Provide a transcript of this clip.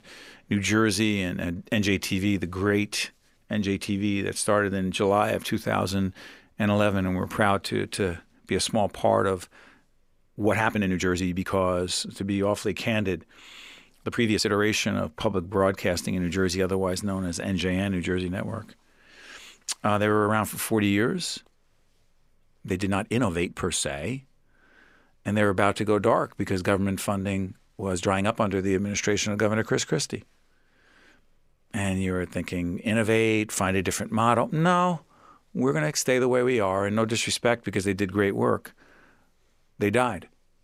– New Jersey and, and NJTV, the great NJTV that started in July of 2011, and we're proud to, to be a small part of what happened in New Jersey because, to be awfully candid, the previous iteration of public broadcasting in New Jersey, otherwise known as NJN, New Jersey Network, uh, they were around for 40 years. They did not innovate per se, and they're about to go dark because government funding was drying up under the administration of Governor Chris Christie. And you were thinking, innovate, find a different model. No, we're going to stay the way we are, and no disrespect because they did great work. They died,